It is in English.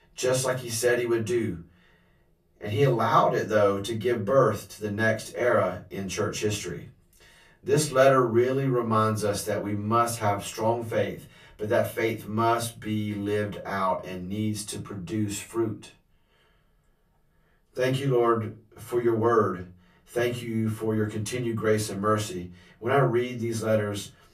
just like He said He would do. And He allowed it, though, to give birth to the next era in Church history. This letter really reminds us that we must have strong faith, but that faith must be lived out and needs to produce fruit. Thank you, Lord, for your word. Thank you for your continued grace and mercy. when I read these letters,